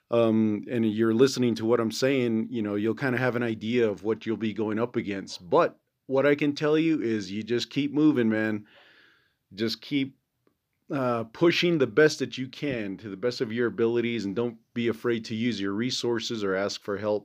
Um, and you're listening to what I'm saying, you know, you'll kind of have an idea of what you'll be going up against. But what I can tell you is you just keep moving, man. Just keep uh, pushing the best that you can to the best of your abilities. And don't be afraid to use your resources or ask for help